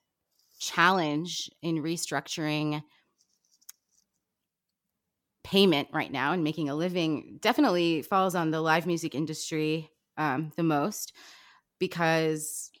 challenge in restructuring Payment right now and making a living definitely falls on the live music industry um, the most because